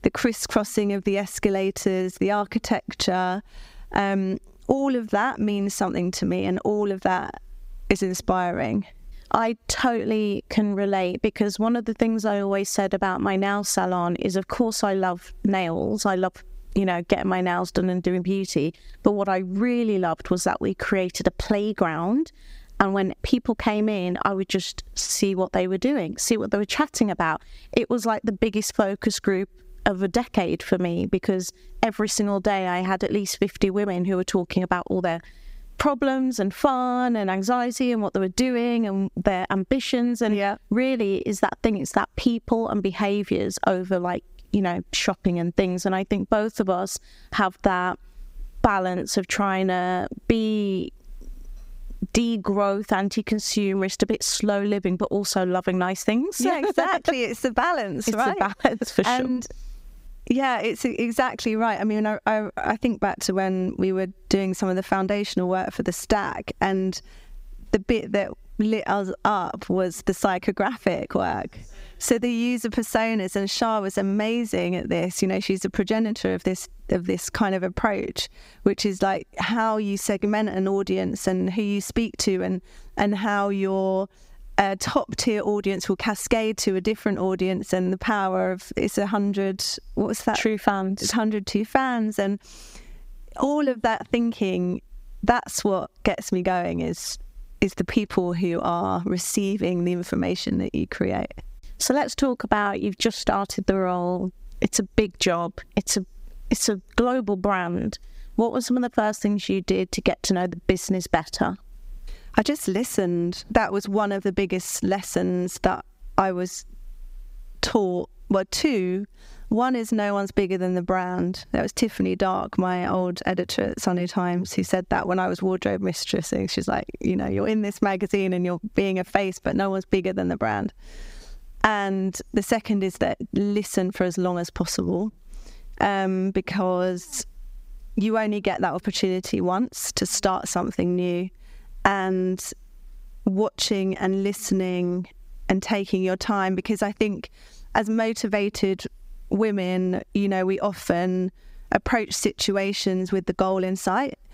the crisscrossing of the escalators, the architecture, um, all of that means something to me and all of that is inspiring. I totally can relate because one of the things I always said about my nail salon is of course, I love nails. I love, you know, getting my nails done and doing beauty. But what I really loved was that we created a playground and when people came in i would just see what they were doing see what they were chatting about it was like the biggest focus group of a decade for me because every single day i had at least 50 women who were talking about all their problems and fun and anxiety and what they were doing and their ambitions and yeah. really is that thing it's that people and behaviors over like you know shopping and things and i think both of us have that balance of trying to be Degrowth, anti-consumerist, a bit slow living, but also loving nice things. yeah, exactly. It's the balance, it's right? The balance for and sure. And yeah, it's exactly right. I mean, I, I I think back to when we were doing some of the foundational work for the stack, and the bit that lit us up was the psychographic work. So the user personas and Shah was amazing at this. You know, she's a progenitor of this of this kind of approach which is like how you segment an audience and who you speak to and, and how your uh, top tier audience will cascade to a different audience and the power of it's a hundred what's that true fans. It's hundred two fans and all of that thinking, that's what gets me going is is the people who are receiving the information that you create. So let's talk about you've just started the role. It's a big job. It's a it's a global brand. What were some of the first things you did to get to know the business better? I just listened. That was one of the biggest lessons that I was taught. Well, two. One is no one's bigger than the brand. That was Tiffany Dark, my old editor at Sunday Times, who said that when I was wardrobe mistress. And she's like, you know, you're in this magazine and you're being a face, but no one's bigger than the brand. And the second is that listen for as long as possible um, because. You only get that opportunity once to start something new and watching and listening and taking your time because I think as motivated women, you know, we often approach situations with the goal in sight,